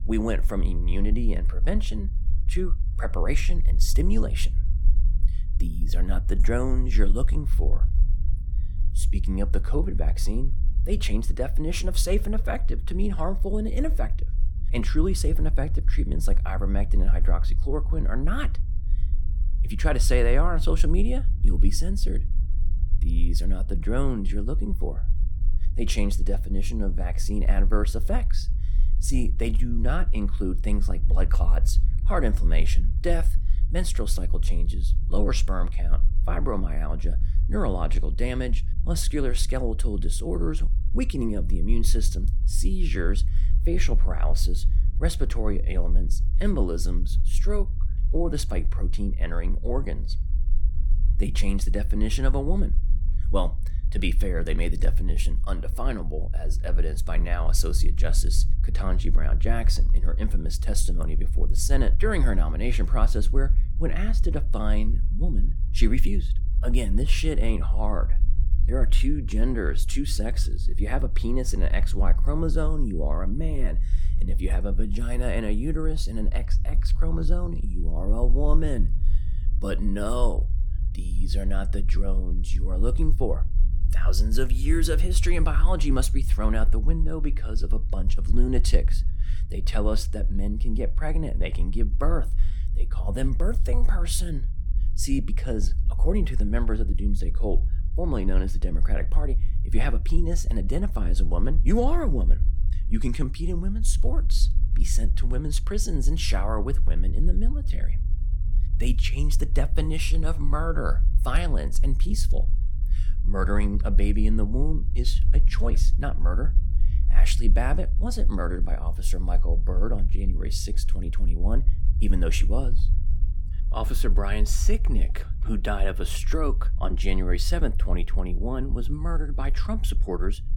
We went from immunity and prevention to preparation and stimulation. These are not the drones you're looking for. Speaking of the COVID vaccine, they changed the definition of safe and effective to mean harmful and ineffective. And truly safe and effective treatments like ivermectin and hydroxychloroquine are not. If you try to say they are on social media, you'll be censored. These are not the drones you're looking for. They changed the definition of vaccine adverse effects. See, they do not include things like blood clots, heart inflammation, death menstrual cycle changes, lower sperm count, fibromyalgia, neurological damage, muscular skeletal disorders, weakening of the immune system, seizures, facial paralysis, respiratory ailments, embolisms, stroke, or the spike protein entering organs. They change the definition of a woman. Well to be fair, they made the definition undefinable, as evidenced by now Associate Justice Katanji Brown Jackson in her infamous testimony before the Senate during her nomination process, where, when asked to define woman, she refused. Again, this shit ain't hard. There are two genders, two sexes. If you have a penis and an XY chromosome, you are a man. And if you have a vagina and a uterus and an XX chromosome, you are a woman. But no, these are not the drones you are looking for. Thousands of years of history and biology must be thrown out the window because of a bunch of lunatics. They tell us that men can get pregnant, and they can give birth. They call them birthing person. See, because according to the members of the doomsday cult, formerly known as the Democratic Party, if you have a penis and identify as a woman, you are a woman. You can compete in women's sports, be sent to women's prisons, and shower with women in the military. They changed the definition of murder, violence, and peaceful. Murdering a baby in the womb is a choice, not murder. Ashley Babbitt wasn't murdered by Officer Michael Byrd on January 6, 2021, even though she was. Officer Brian Sicknick, who died of a stroke on January 7, 2021, was murdered by Trump supporters